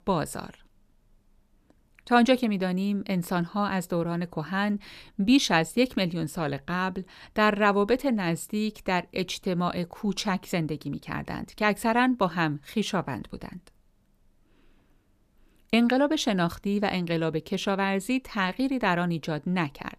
بازار. تا آنجا که می‌دانیم انسان‌ها از دوران کهن بیش از یک میلیون سال قبل در روابط نزدیک در اجتماع کوچک زندگی می‌کردند که اکثرا با هم خیشاوند بودند. انقلاب شناختی و انقلاب کشاورزی تغییری در آن ایجاد